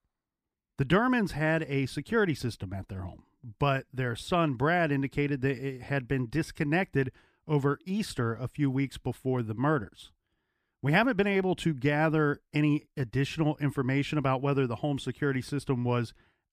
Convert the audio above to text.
The Dermans had a security system at their home, but their son Brad indicated that it had been disconnected over Easter a few weeks before the murders. We haven't been able to gather any additional information about whether the home security system was